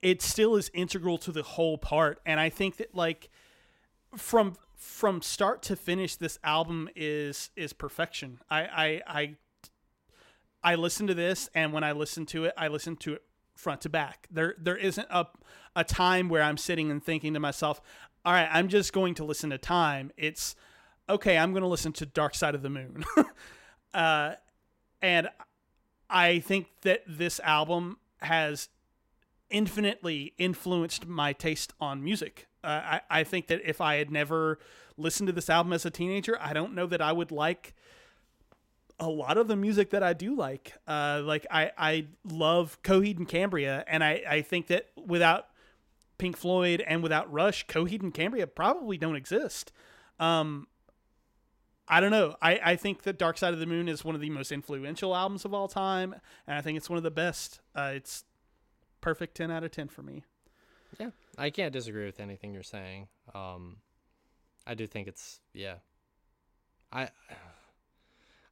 it still is integral to the whole part and i think that like from from start to finish this album is is perfection i i i, I listen to this and when i listen to it i listen to it front to back there there isn't a, a time where i'm sitting and thinking to myself all right i'm just going to listen to time it's okay, I'm going to listen to dark side of the moon. uh, and I think that this album has infinitely influenced my taste on music. Uh, I, I think that if I had never listened to this album as a teenager, I don't know that I would like a lot of the music that I do like. Uh, like I, I love coheed and Cambria. And I, I, think that without pink Floyd and without rush coheed and Cambria probably don't exist. Um, I don't know. I, I think that Dark Side of the Moon is one of the most influential albums of all time, and I think it's one of the best. Uh, it's perfect ten out of ten for me. Yeah, I can't disagree with anything you're saying. Um, I do think it's yeah. I